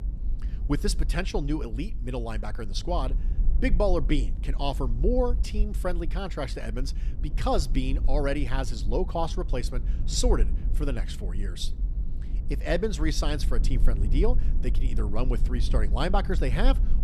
With this potential new elite middle linebacker in the squad, big baller Bean can offer more team-friendly contracts to Edmonds because Bean already has his low-cost replacement sorted for the next four years if edmonds resigns for a team-friendly deal they can either run with three starting linebackers they have